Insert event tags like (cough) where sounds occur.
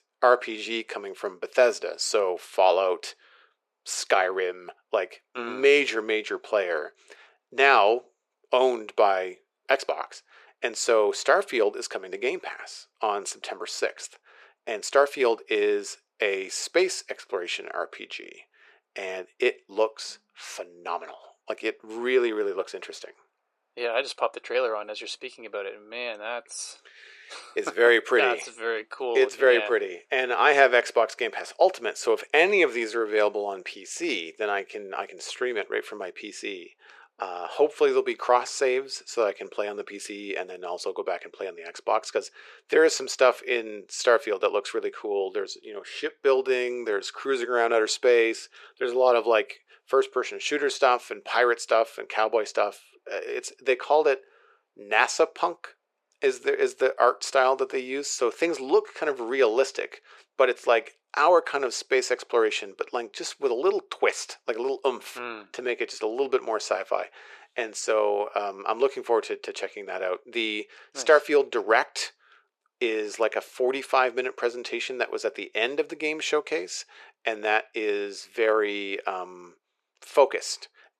RPG coming from Bethesda. So, Fallout, Skyrim, like mm. major, major player, now owned by Xbox. And so, Starfield is coming to Game Pass on September 6th. And Starfield is a space exploration RPG. And it looks phenomenal. Like it really, really looks interesting. Yeah, I just popped the trailer on as you're speaking about it. Man, that's it's very pretty. (laughs) that's very cool. It's yeah. very pretty. And I have Xbox Game Pass Ultimate, so if any of these are available on PC, then I can I can stream it right from my PC. Uh, hopefully there'll be cross saves so that I can play on the PC and then also go back and play on the Xbox because there is some stuff in Starfield that looks really cool. There's you know ship building, there's cruising around outer space, there's a lot of like first person shooter stuff and pirate stuff and cowboy stuff. It's they called it NASA punk is there is the art style that they use so things look kind of realistic but it's like our kind of space exploration but like just with a little twist like a little oomph mm. to make it just a little bit more sci-fi and so um i'm looking forward to, to checking that out the nice. starfield direct is like a 45 minute presentation that was at the end of the game showcase and that is very um focused